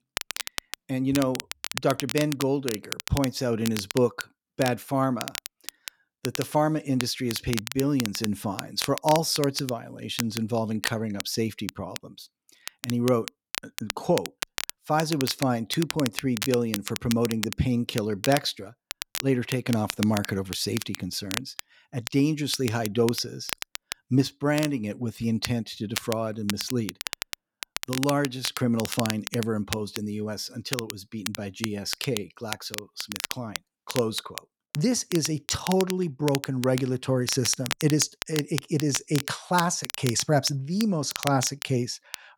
and you know. Dr. Ben Goldager points out in his book, Bad Pharma, that the pharma industry has paid billions in fines for all sorts of violations involving covering up safety problems. And he wrote, quote, Pfizer was fined $2.3 billion for promoting the painkiller Bextra, later taken off the market over safety concerns, at dangerously high doses, misbranding it with the intent to defraud and mislead. The largest criminal fine ever imposed in the U.S. until it was beaten by GSK, GlaxoSmithKline. Close quote. This is a totally broken regulatory system. It is it, it is a classic case, perhaps the most classic case